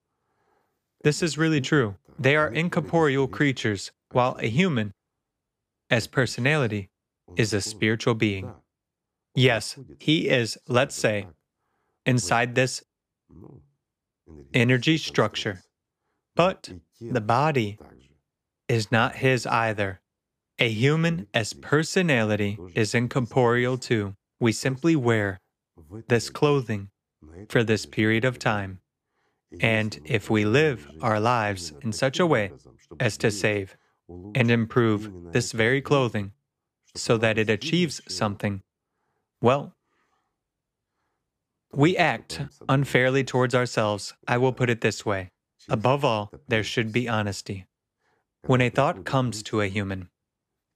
This is really true. They are incorporeal creatures, while a human, as personality, is a spiritual being. Yes, he is, let's say, inside this energy structure, but the body is not his either. A human as personality is incorporeal too. We simply wear this clothing for this period of time. And if we live our lives in such a way as to save and improve this very clothing so that it achieves something, well, we act unfairly towards ourselves. I will put it this way. Above all, there should be honesty. When a thought comes to a human,